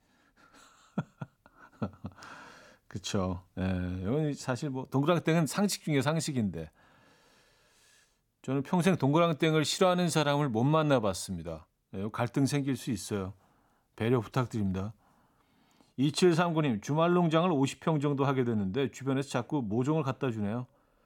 그렇죠. 이건 예, 사실 뭐 동그랑땡은 상식 중에 상식인데 저는 평생 동그랑땡을 싫어하는 사람을 못 만나봤습니다. 예, 갈등 생길 수 있어요. 배려 부탁드립니다. 이칠삼구님 주말 농장을 5 0평 정도 하게 됐는데 주변에서 자꾸 모종을 갖다 주네요.